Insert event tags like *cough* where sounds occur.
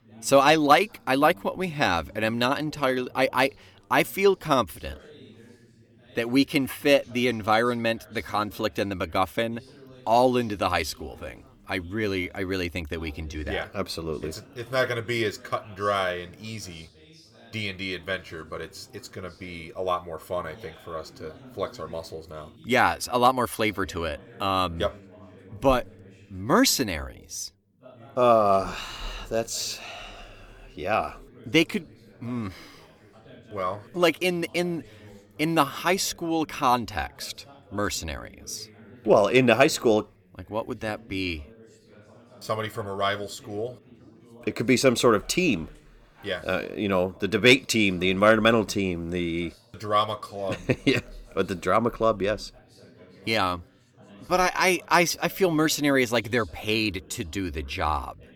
so I like I like what we have, and I'm not entirely. I, I I feel confident that we can fit the environment, the conflict, and the MacGuffin all into the high school thing. I really I really think that we can do that. Yeah, absolutely. It's, it's not going to be as cut and dry and easy D and D adventure, but it's it's going to be a lot more fun. I think for us to flex our muscles now. Yeah, it's a lot more flavor to it. Um, yep. But mercenaries. Uh that's. Yeah. They could... Mm. Well... Like, in, in in the high school context, mercenaries. Well, in the high school... Like, what would that be? Somebody from a rival school? It could be some sort of team. Yeah. Uh, you know, the debate team, the environmental team, the... the drama club. *laughs* yeah. or the drama club, yes. Yeah. But I, I, I, I feel mercenaries, like, they're paid to do the job.